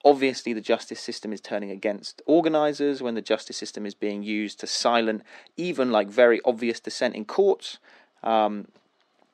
Obviously, the justice system is turning against organizers when the justice system is being used to silence even like very obvious dissent in courts. Um,